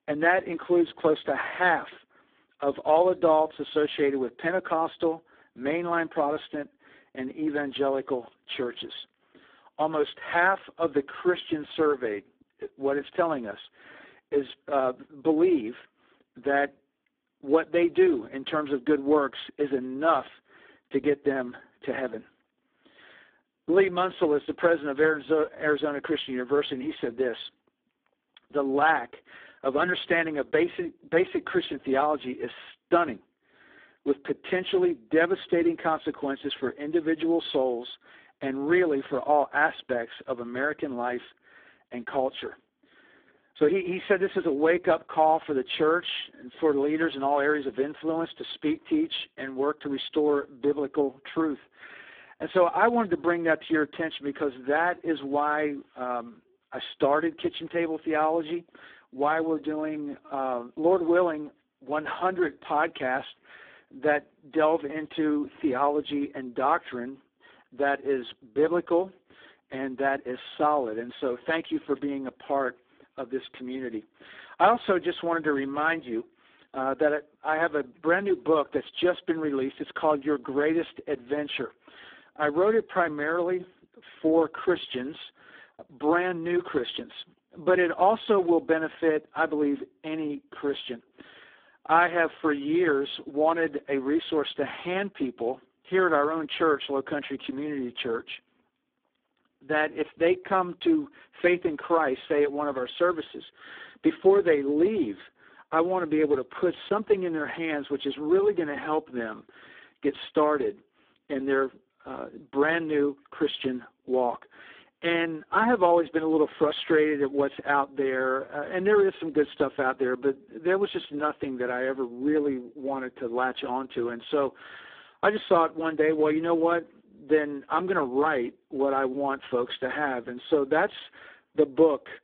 And that includes close to half. Of all adults associated with Pentecostal, Mainline Protestant, and Evangelical churches, almost half of the Christians surveyed—what it's telling us—is uh, believe that what they do in terms of good works is enough to get them to heaven. Lee Munsell is the president of Arizona Christian University, and he said this. The lack of understanding of basic, basic Christian theology is stunning, with potentially devastating consequences for individual souls and really for all aspects of American life and culture. So he he said this is a wake up call for the church and for leaders in all areas of influence to speak, teach, and work to restore biblical truth. And so I wanted to bring that to your attention because that is why. Um, I started Kitchen Table Theology. Why we're doing, uh, Lord willing, 100 podcasts that delve into theology and doctrine that is biblical and that is solid. And so, thank you for being a part of this community. I also just wanted to remind you uh, that I have a brand new book that's just been released. It's called Your Greatest Adventure. I wrote it primarily for Christians brand new christians but it also will benefit i believe any christian i have for years wanted a resource to hand people here at our own church low country community church that if they come to faith in christ say at one of our services before they leave i want to be able to put something in their hands which is really going to help them get started in their uh, brand new christian walk and I have always been a little frustrated at what's out there, uh, and there is some good stuff out there, but there was just nothing that I ever really wanted to latch onto. And so, I just saw it one day. Well, you know what? Then I'm going to write what I want folks to have. And so that's the book